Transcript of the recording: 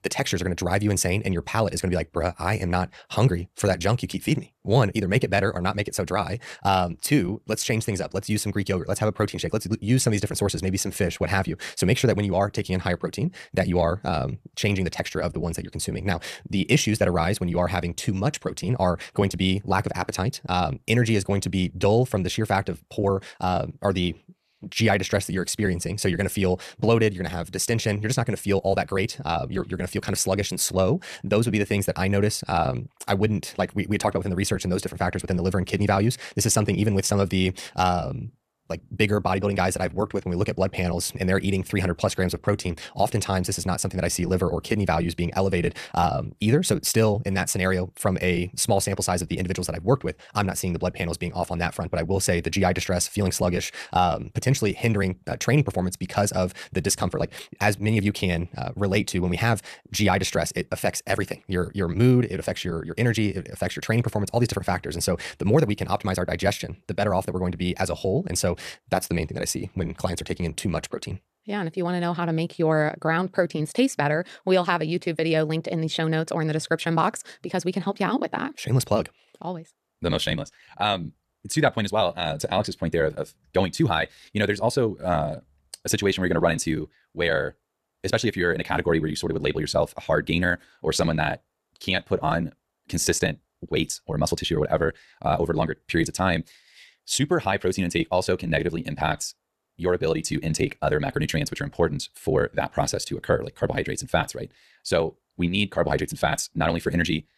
the textures are going to drive you insane and your palate is going to be like, bruh, I am not hungry for that junk you keep feed me one either make it better or not make it so dry um, two let's change things up let's use some greek yogurt let's have a protein shake let's l- use some of these different sources maybe some fish what have you so make sure that when you are taking in higher protein that you are um, changing the texture of the ones that you're consuming now the issues that arise when you are having too much protein are going to be lack of appetite um, energy is going to be dull from the sheer fact of poor um, or the GI distress that you're experiencing, so you're gonna feel bloated. You're gonna have distension. You're just not gonna feel all that great. Um, you're you're gonna feel kind of sluggish and slow. Those would be the things that I notice. Um, I wouldn't like we we had talked about within the research and those different factors within the liver and kidney values. This is something even with some of the. Um, Like bigger bodybuilding guys that I've worked with, when we look at blood panels and they're eating 300 plus grams of protein, oftentimes this is not something that I see liver or kidney values being elevated um, either. So, still in that scenario, from a small sample size of the individuals that I've worked with, I'm not seeing the blood panels being off on that front. But I will say the GI distress, feeling sluggish, um, potentially hindering uh, training performance because of the discomfort. Like, as many of you can, uh, relate to when we have GI distress it affects everything your your mood it affects your your energy it affects your training performance all these different factors and so the more that we can optimize our digestion the better off that we're going to be as a whole and so that's the main thing that i see when clients are taking in too much protein yeah. And if you want to know how to make your ground proteins taste better, we'll have a YouTube video linked in the show notes or in the description box because we can help you out with that. Shameless plug. Always. The most shameless. Um, to that point as well, uh, to Alex's point there of, of going too high, you know, there's also uh, a situation where you're going to run into where, especially if you're in a category where you sort of would label yourself a hard gainer or someone that, can't put on consistent weight or muscle tissue or whatever uh, over longer periods of time. Super high protein intake also can negatively impact your ability to intake other macronutrients, which are important for that process to occur, like carbohydrates and fats, right? So we need carbohydrates and fats not only for energy